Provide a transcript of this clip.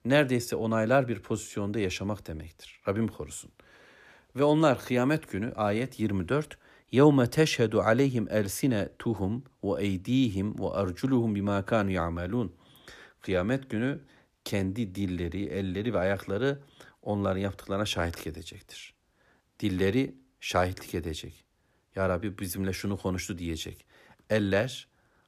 neredeyse onaylar bir pozisyonda yaşamak demektir. Rabbim korusun. Ve onlar kıyamet günü ayet 24 يَوْمَ تَشْهَدُ عَلَيْهِمْ اَلْسِنَ تُوهُمْ وَاَيْد۪يهِمْ وَاَرْجُلُهُمْ بِمَا كَانُوا يَعْمَلُونَ Kıyamet günü kendi dilleri, elleri ve ayakları onların yaptıklarına şahitlik edecektir. Dilleri şahitlik edecek. Ya Rabbi bizimle şunu konuştu diyecek. Eller